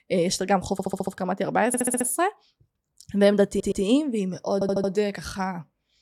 אה, יש לה גם חוב קמתי 14, והם דתיים, והיא מאוד אה, ככה...